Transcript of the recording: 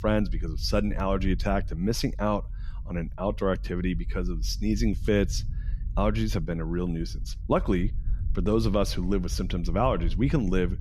because of sudden allergy attack, to missing out on an outdoor activity because of sneezing fits. Allergies have been a real nuisance. Luckily, for those of us who live with symptoms of allergies, we can live